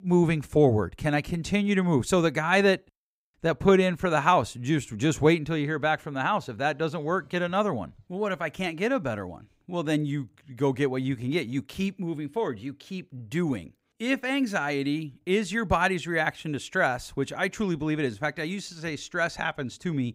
moving forward? Can I continue to move? So the guy that that put in for the house. Just, just wait until you hear back from the house. If that doesn't work, get another one. Well, what if I can't get a better one? Well, then you go get what you can get. You keep moving forward, you keep doing. If anxiety is your body's reaction to stress, which I truly believe it is, in fact, I used to say stress happens to me,